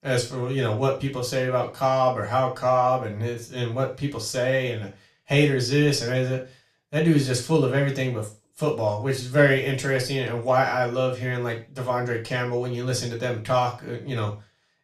as for, you know, what people say about Cobb or how Cobb and, this, and what people say and haters this and that. That dude is just full of everything but football, which is very interesting and why I love hearing like Devondre Campbell when you listen to them talk, you know,